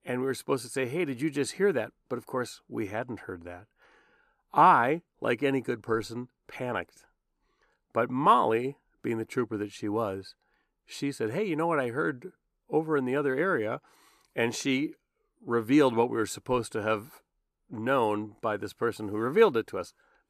and we were supposed to say hey did you just hear that but of course we hadn't heard that i like any good person panicked but molly being the trooper that she was she said hey you know what i heard over in the other area and she revealed what we were supposed to have known by this person who revealed it to us